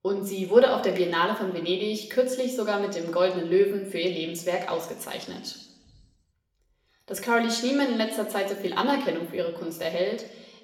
und sie wurde auf der Biennale von Venedig kürzlich sogar mit dem Goldenen Löwen für ihr Lebenswerk ausgezeichnet. Dass Carly Schneemann in letzter Zeit so viel Anerkennung für ihre Kunst erhält,